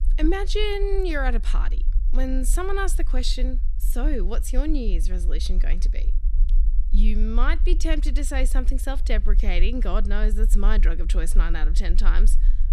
Imagine you're at a party when someone asks the question, So, what's your New Year's resolution going to be? You might be tempted to say something self deprecating, God knows that's my drug of choice, nine out of 10 times,